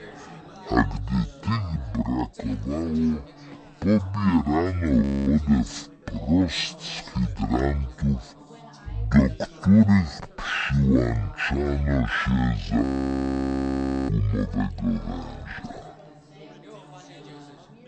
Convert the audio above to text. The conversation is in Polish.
a gdy tych brakowało, pobierano wodę wprost z hydrantów, do których przyłączano się za gumowego węża.